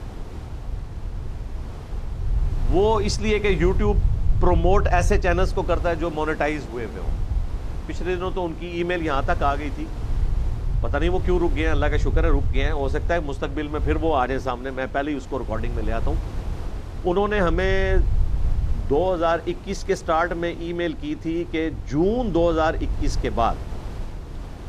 اس لیے کہ YouTube promote ایسے چینلس کو کرتا ہے جو مونیٹائز ہوئے ہو. پچھلے دنوں تو ان کی میل یہاں تک آ گئی تھی پتا نہیں وہ کیوں رک گئے ہیں اللہ کا شکر ہے رک گئے ہیں ہو سکتا ہے مستقبل میں, میں لیا دو ہزار اکیس کے ای میل کی تھی کہ جون دو ہزار اکیس کے بعد